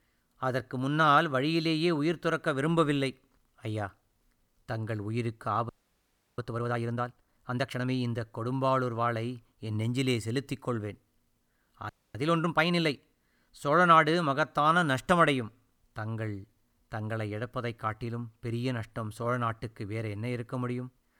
அதற்கு முன்னால் வழியிலேயே உயிர் துறக்க விரும்பவில்லை ஐயா தங்கள் உயிருக்கு ஆபத்து வருவதாயிருந்தால் அந்த க்ஷணமே இந்த கொடும்பாளூர் வாளை என் நெஞ்சிலே செலுத்திக் கொள்வேன் அதில் ஒன்றும் பயனில்லை சோழ நாடு மகத்தான நஷ்டமடையும் தங்கள் தங்களை இழப்பதைக் காட்டிலும் பெரிய நஷ்டம் சோழ நாட்டுக்கு வேறு என்ன இருக்க முடியும்